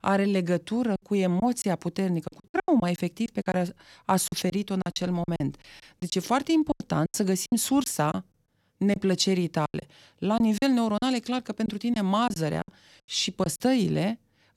are legătură cu emoția puternică, cu trauma efectiv pe care a suferit-o în acel moment. Deci e foarte important să găsim sursa neplăcerii tale. La nivel neuronal e clar că pentru tine mazărea și păstăile